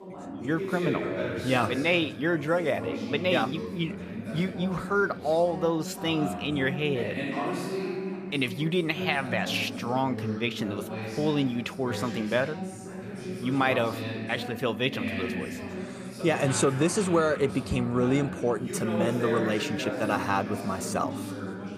you're a criminal. Yeah. But Nate, you're a drug addict. But Nate, yeah. you you you heard all those things in your head. And if you didn't have that strong conviction that was pulling you towards something better, you might have actually feel victim to those voices. Yeah. And so this is where it became really important to mend the relationship that I had with myself.